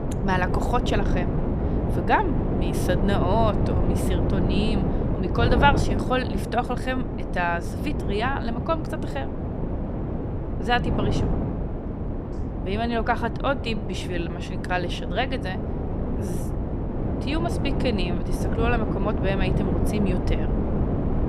מהלקוחות שלכם, וגם מסדנאות או מסרטונים או מכל דבר שיכול לפתוח לכם את הזווית ראייה למקום קצת אחר. זה הטיפ הראשון. ואם אני לוקחת עוד טיפ בשביל מה שנקרא לשדרג את זה, אז תהיו מספיק כנים ותסתכלו על המקומות בהם הייתם רוצים יותר.